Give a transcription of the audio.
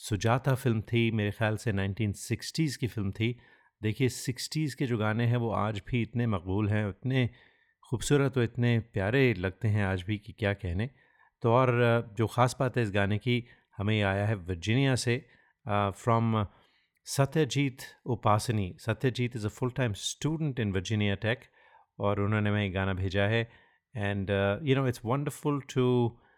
Sujata film थी मेरे ख़्याल से नाइनटीन सिक्सटीज़ की फ़िल्म थी देखिए सिक्सटीज़ के जो गाने हैं वो आज भी इतने मकबूल हैं उतने खूबसूरत तो और इतने प्यारे लगते हैं आज भी कि क्या कहने तो और जो ख़ास बात है इस गाने की हमें आया है वर्जीनिया से from Satyajit Upasani Satyajit is a full time student in Virginia Tech और उन्होंने मैं ये गाना भेजा है and you know it's wonderful to